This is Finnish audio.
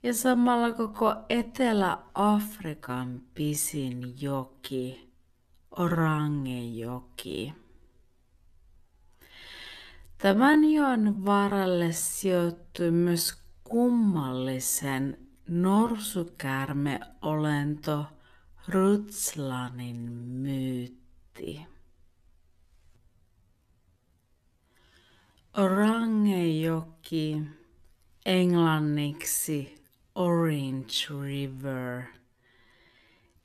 ja samalla koko Etelä-Afrikan pisin joki, Orangejoki. Tämän joen varalle sijoittui myös kummallisen norsukärmeolento Rutslanin myytti. Orangejoki, englanniksi Orange River,